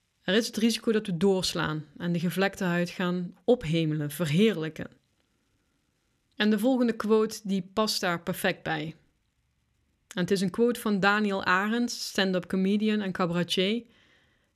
Er is het risico dat we doorslaan en de gevlekte huid gaan ophemelen, verheerlijken. En de volgende quote die past daar perfect bij. En het is een quote van Daniel Arends, stand-up comedian en cabaretier,